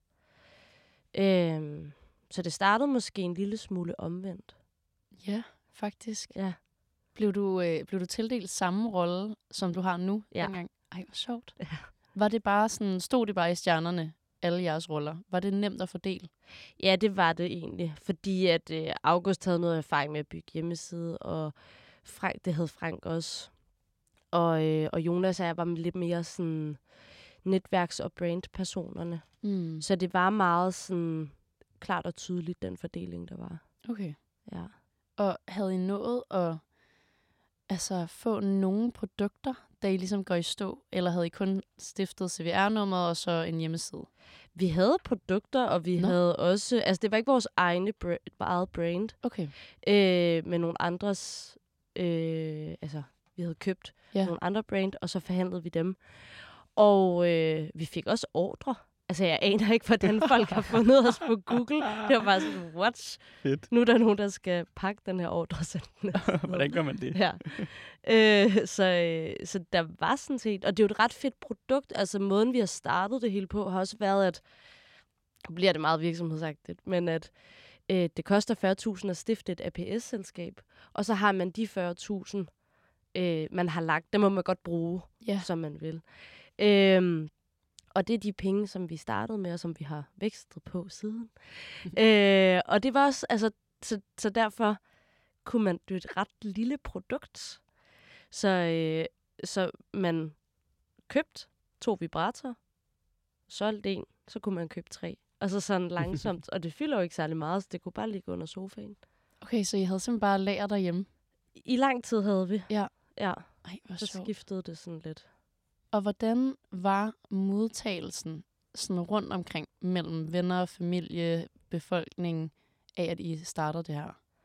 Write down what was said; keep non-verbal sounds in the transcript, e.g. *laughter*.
så det startede måske en lille smule omvendt. Ja, faktisk. Ja. Blev du, øh, blev du tildelt samme rolle, som du har nu? Ja. Ej, hvor sjovt. Ja. Var det bare sådan, stod det bare i stjernerne? Alle jeres roller. Var det nemt at fordele? Ja, det var det egentlig. Fordi at øh, August havde noget erfaring med at bygge hjemmeside, og Frank, det hed Frank også, og, øh, og Jonas og jeg var lidt mere sådan, netværks- og brandpersonerne. Mm. Så det var meget sådan klart og tydeligt, den fordeling, der var. Okay. Ja. Og havde I nået at altså, få nogle produkter, da I ligesom går i stå? Eller havde I kun stiftet cvr nummer og så en hjemmeside? Vi havde produkter, og vi Nå. havde også... Altså, det var ikke vores egne bare eget brand. Okay. Øh, men nogle andres... Øh, altså, vi havde købt ja. nogle andre brand, og så forhandlede vi dem. Og øh, vi fik også ordre. Altså, jeg aner ikke, hvordan folk har fundet os på Google. Det var bare sådan, watch. Nu er der nogen, der skal pakke den her ordre. Så den sådan noget. Hvordan gør man det? Ja. Øh, så, så der var sådan set... Og det er jo et ret fedt produkt. Altså, måden, vi har startet det hele på, har også været, at... Nu bliver det meget virksomhedsagtigt, men at... Øh, det koster 40.000 at stifte et APS-selskab. Og så har man de 40.000, øh, man har lagt. det må man godt bruge, yeah. som man vil. Øh, og det er de penge, som vi startede med, og som vi har vækstet på siden. *laughs* øh, og det var også, altså, så, så derfor kunne man, det et ret lille produkt, så øh, så man købte to vibratorer, solgte en, så kunne man købe tre. Og så sådan langsomt, *laughs* og det fylder jo ikke særlig meget, så det kunne bare ligge under sofaen. Okay, så I havde simpelthen bare lager derhjemme? I lang tid havde vi, ja. ja. Ej, så så skiftede svart. det sådan lidt. Og hvordan var modtagelsen sådan rundt omkring mellem venner, og familie, befolkningen, af, at I startede det her?